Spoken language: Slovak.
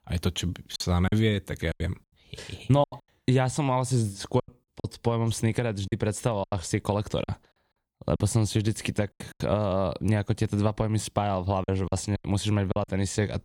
aj to, čo sa nevie, tak ja viem. No, ja som asi skôr pod pojmom sneakerhead vždy predstavoval si kolektora lebo som si vždycky tak uh, nejako tieto dva pojmy spájal v hlave, že vlastne musíš mať veľa tenisiek a